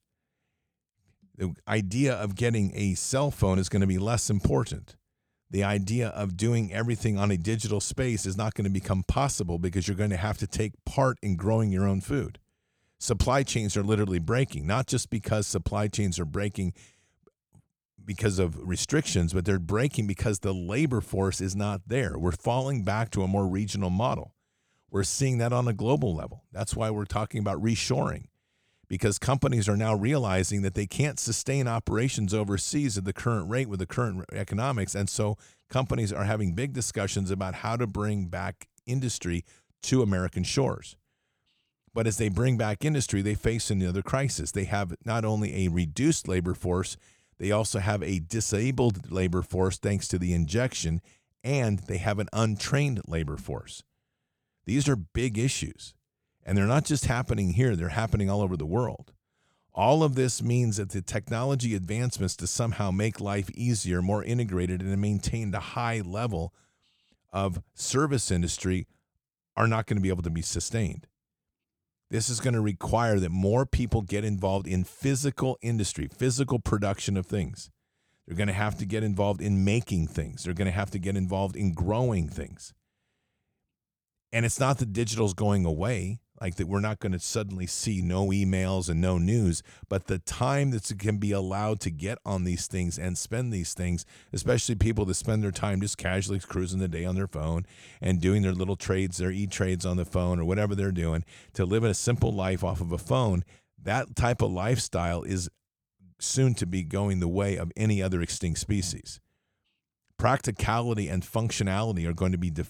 The idea of getting a cell phone is going to be less important. The idea of doing everything on a digital space is not going to become possible because you're going to have to take part in growing your own food. Supply chains are literally breaking, not just because supply chains are breaking because of restrictions, but they're breaking because the labor force is not there. We're falling back to a more regional model. We're seeing that on a global level. That's why we're talking about reshoring. Because companies are now realizing that they can't sustain operations overseas at the current rate with the current re- economics. And so companies are having big discussions about how to bring back industry to American shores. But as they bring back industry, they face another crisis. They have not only a reduced labor force, they also have a disabled labor force thanks to the injection, and they have an untrained labor force. These are big issues. And they're not just happening here; they're happening all over the world. All of this means that the technology advancements to somehow make life easier, more integrated, and to maintain the high level of service industry are not going to be able to be sustained. This is going to require that more people get involved in physical industry, physical production of things. They're going to have to get involved in making things. They're going to have to get involved in growing things. And it's not that digital's going away. Like that, we're not going to suddenly see no emails and no news, but the time that can be allowed to get on these things and spend these things, especially people that spend their time just casually cruising the day on their phone and doing their little trades, their e trades on the phone or whatever they're doing to live a simple life off of a phone. That type of lifestyle is soon to be going the way of any other extinct species. Practicality and functionality are going to be